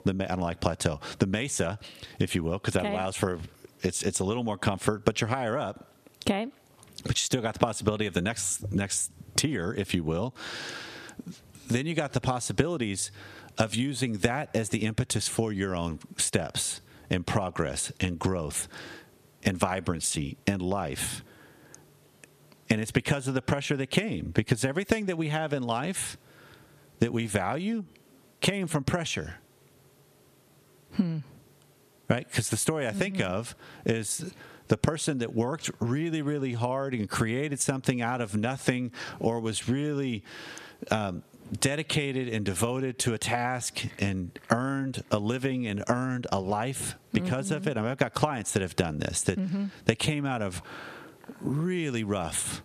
the I don't like plateau the mesa if you will because that okay. allows for it's it's a little more comfort but you're higher up okay but you still got the possibility of the next next tier if you will then you got the possibilities of using that as the impetus for your own steps and progress and growth and vibrancy and life. And it's because of the pressure that came, because everything that we have in life that we value came from pressure. Hmm. Right? Because the story I mm-hmm. think of is the person that worked really, really hard and created something out of nothing, or was really um Dedicated and devoted to a task and earned a living and earned a life because mm-hmm. of it. I mean, I've got clients that have done this that mm-hmm. they came out of really rough